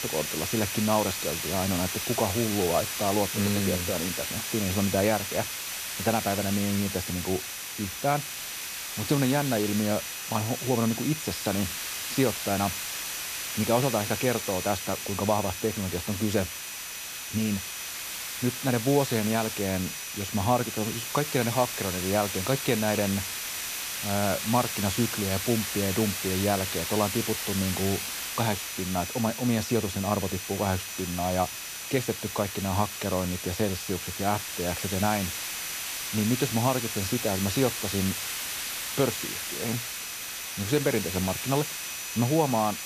Silläkin naureskelkin ainoana, että kuka hullu laittaa luottokorttitietoja tiettyään mm. internettiin, niin ei sillä ole mitään järkeä. Ja tänä päivänä me ei mietitä niin yhtään. Mutta semmoinen jännä ilmiö, mä oon huomannut niin kuin itsessäni sijoittajana, mikä osaltaan ehkä kertoo tästä, kuinka vahvasti teknologiasta on kyse, niin nyt näiden vuosien jälkeen, jos mä harkitan, kaikkien näiden hakkeroiden jälkeen, kaikkien näiden ö, markkinasykliä ja pumppien ja dumppien jälkeen, että ollaan tiputtu niin kuin 80 pinnaa, että omien sijoitusten arvo tippuu 80 pinnaa ja kestetty kaikki nämä hakkeroinnit ja selsiukset ja FTX ja näin, niin nyt jos mä harkitsen sitä, että mä sijoittaisin pörssiyhtiöihin, niin kuin sen perinteiselle markkinalle, niin mä huomaan